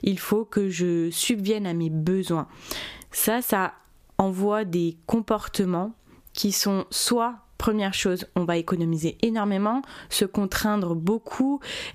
il faut que je subvienne à mes besoins. Ça, ça envoie des comportements qui sont soit, première chose, on va économiser énormément, se contraindre beaucoup,